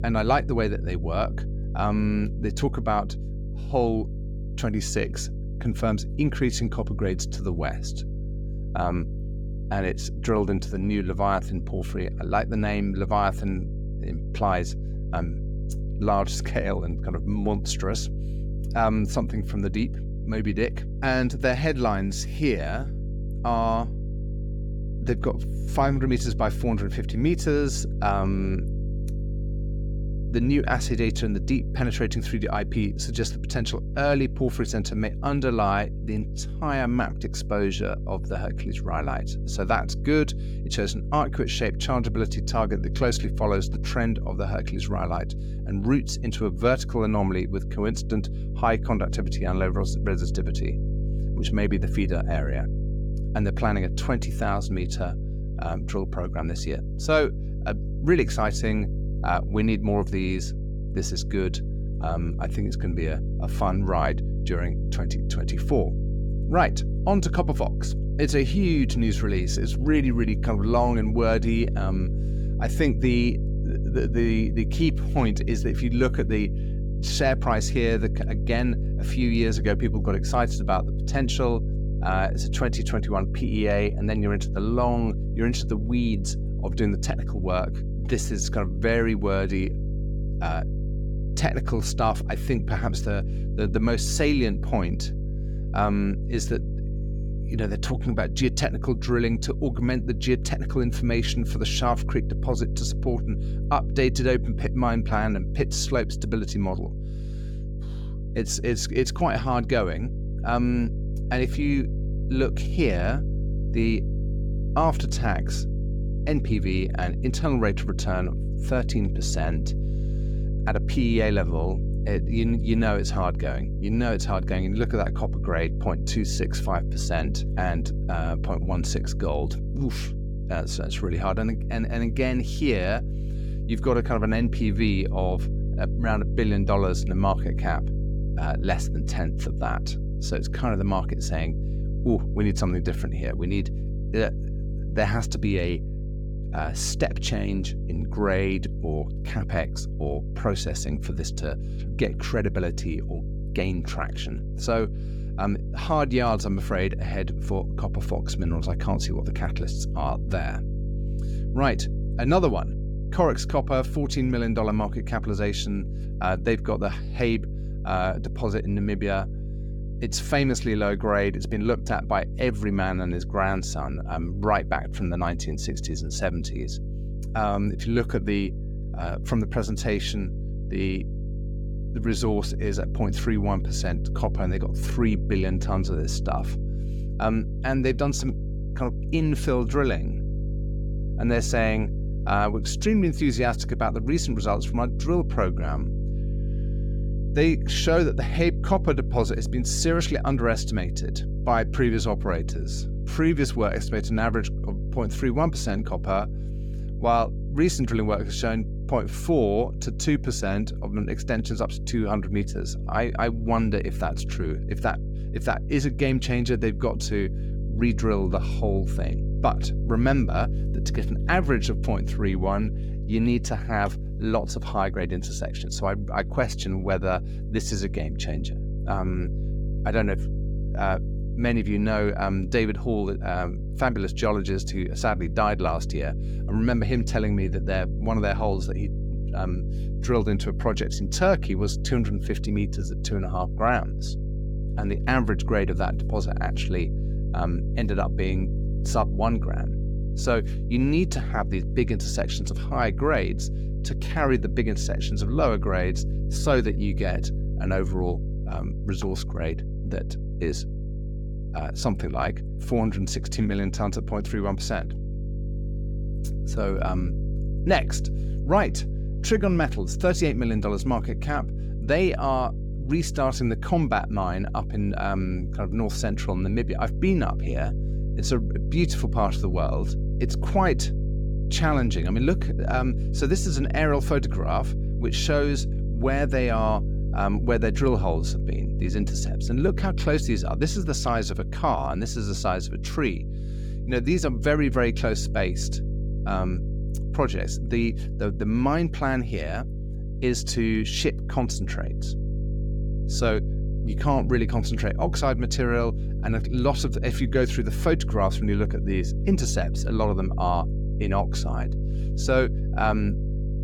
And I like the way that they work. Um, they talk about hole 26 confirms increasing copper grades to the west um, and it's drilled into the new leviathan porphyry i like the name leviathan implies um large scale and kind of monstrous um something from the deep moby dick and their headlines here are they've got 500 meters by 450 meters um the new assay data and the deep penetrating 3D IP suggest the potential early porphyry centre may underlie the entire mapped exposure of the Hercules rhyolite. So that's good. It shows an arcuate-shaped chargeability target that closely follows the trend of the Hercules rhyolite and roots into a vertical anomaly with coincident high conductivity and low resistivity, which may be the feeder area. And they're planning a 20,000-metre um, drill programme this year. So, a uh, really exciting. Uh, we need more of these. This is good. Um, I think it's going to be a, a fun ride during 2024. Right on to Copper Fox. It's a huge news release. It's really, really kind of long and wordy. Um, I think the, the the the key point is that if you look at the share price here, the, again a few years ago people got excited about the potential. Uh, it's a 2021 PEA, and then you're into the long. You're into the weeds of doing the technical work. This is kind of very wordy. Uh technical stuff, I think perhaps the, the the most salient point um is that you know they're talking about geotechnical drilling to augment the geotechnical information for the Shaft Creek deposit to support an updated open pit mine plan and pit slope stability model. It's it's it's quite hard going. Um and if you look here, the after tax NPV and internal rate of return of 13% at a PEA level, it, you, you know it's hard going. You know it's hard going. And look at that copper grade 0.265% and uh, 0.16 gold. Oof. That's uh, so really hard. And and and again, here, you've got a kind of an NPV of around a billion dollars in the market cap, uh, less than tenth of that. So it's kind of the market saying, oh, we need something different here. We need, uh, there has to be a uh, step change in grade or capex or processing for this to get credibility or gain traction. So, um, hard yards, I'm afraid, ahead for Copper Fox Minerals. I can't see what the catalysts are there. Right, another one Corex Copper, $14 million market capitalization. Uh, they've got the Habe uh, deposit in Namibia. It's famously low grade. It's been looked at by every man and his grandson um, right back from the 1960s and 70s. Um, if you look at the uh, from the presentation, the the resource is at 0.31 percent copper, and they've got three billion tons of this stuff. Um, and they've done some kind of infill drilling, and they're saying uh, we're extremely enthusiastic about the recent results from our drill program. They show that the HABE copper deposit has been seriously underestimated by previous operators. Previous work estimated an average of 0.31% copper, while recent drilling work has shown 0.4 to 2% of an extensions up to 200 meters. I, I wonder if that's true. If that if that is a game changer, they've got to redrill the whole thing. But remember that to get an average of 0.31 you need to have lots of high grade intersections. So, I, I question whether this is a game changer. Um, I don't know if uh, many of you know um, David Hall, a uh, fabulous geologist who sadly died last year. I remember him telling me that their, one of their holes that he um, drilled into a project in Turkey was 250 meters at two and a half grams. And the average grade of that deposit actually um, ended up being sub one gram. So, you need to have these big intersections of high grades to carry the big intersections of lower grades so that you get an overall um, resource grade that is uh, something like 416 million tons at 0.31%. So, um, next, right, Trigon Metals, $38 million market cap. They are restarting the combat mine up in um, kind of north central Namibia. I've been up here, it's a beautiful part of the world. It's quite challenging. I mean, look. Um, so this is an aerial photograph which shows where they are, um, where their drill holes have been. These intercepts, and look how close these are. This is the size of a car, and this is the size of a tree. You know, these are very, very close spaced um, projects. The, the The mine plan here is to ship concentrates. So. You can't really concentrate oxide material, and a lot of if you go through the photographs when you look at these intercepts, a lot of them are in oxide. So, um,